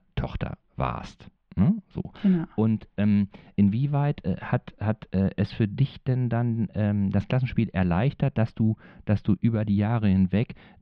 Tochter warst. So. Genau. Und ähm, inwieweit hat, hat äh, es für dich denn dann ähm, das Klassenspiel erleichtert, dass du, dass du über die Jahre hinweg